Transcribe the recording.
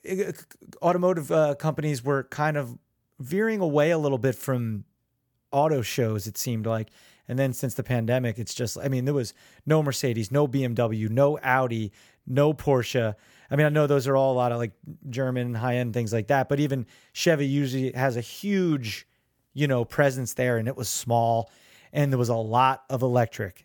it, it, automotive uh, companies were kind of veering away a little bit from auto shows it seemed like and then since the pandemic it's just I mean there was no Mercedes no BMW no Audi no Porsche. I mean, I know those are all a lot of like German high end things like that, but even Chevy usually has a huge, you know, presence there, and it was small, and there was a lot of electric,